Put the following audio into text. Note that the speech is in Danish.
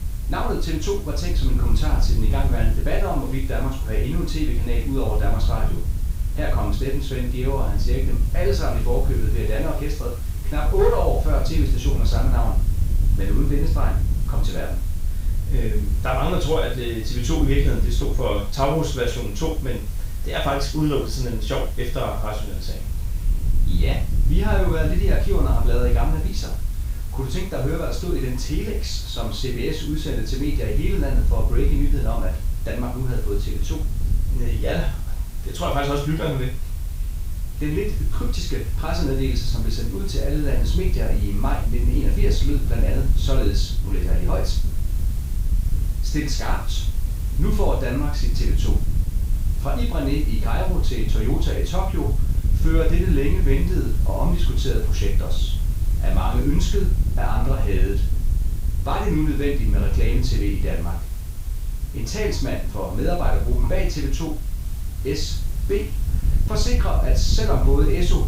Navnet TV2 var tænkt som en kommentar til den igangværende debat om, hvorvidt Danmark skulle have endnu en tv-kanal ud over Danmarks Radio. Her kom Steffen Svend Geo og han Erik dem alle sammen i forkøbet ved at danne orkestret, knap otte år før tv-stationen og samme navn, men uden bindestregen, kom til verden. Øhm, der er mange, der tror, at TV2 i virkeligheden det stod for Taurus version 2, men det er faktisk udelukket sådan en sjov efterrationalisering. Ja, vi har jo været lidt i arkiverne og har bladret i gamle aviser. Kunne du tænke dig at høre, hvad der stod i den telex, som CBS udsendte til medier i hele landet for at breake nyheden om, at Danmark nu havde fået TV2. Ja, det og det tror jeg faktisk også lytterne ved. Den lidt kryptiske pressemeddelelse, som blev sendt ud til alle landets medier i maj 1981 lød blandt andet således. Nu læser jeg lige højt. Stilt skarpt. Nu får Danmark sit TV2. Fra Ibrane i Kairo til Toyota i Tokyo fører dette længe ventede og omdiskuterede projekt os. Er mange ønsket, er andre hadet. Var det nu nødvendigt med reklame-TV i Danmark? En talsmand for medarbejdergruppen bag TV2, S.B., forsikrer, at selvom både